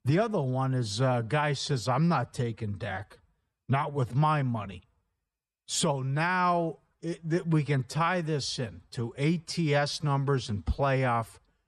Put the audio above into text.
The other one is a guy says I'm not taking deck, not with my money. So now that we can tie this in to ATS numbers and playoff